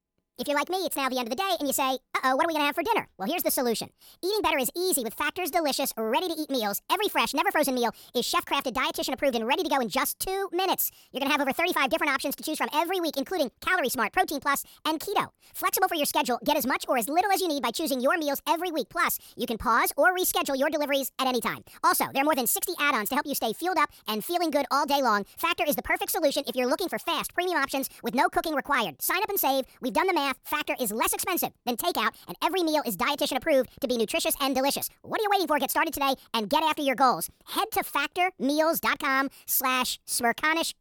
If you're like me, it's now the end of the day, and you say, uh oh, what are we going to have for dinner? Well, here's the solution. Eating better is easy with factors, delicious, ready to eat meals. Every fresh, never frozen meal is chef crafted, dietitian approved, and ready to go in just two minutes. You're going to have over 35 different options to choose from every week, including Calorie Smart, Protein Plus, and Keto. Flexible for your schedule, get as much or as little as you need by choosing your meals every week. Plus, you can pause or reschedule your deliveries at any time. Also, there are more than 60 add ons to help you stay fueled up and feeling good all day long. Factor is the perfect solution if you're looking for fast, premium options with no cooking required. Sign up and save. We've done the math, Factor is less expensive then take out and every meal is dietitian approved to be nutritious and delicious what are you waiting for get started today and get after your goals head to factormeals.com slash smirkanish50